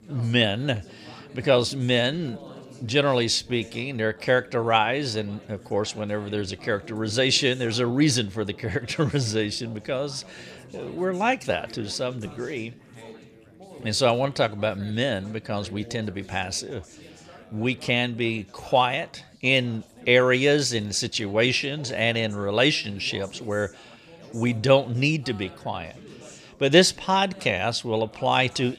men because men, generally speaking, they're characterized. And of course, whenever there's a characterization, there's a reason for the characterization because we're like that to some degree. And so I want to talk about men because we tend to be passive. We can be quiet in areas, in situations, and in relationships where we don't need to be quiet. But this podcast will apply to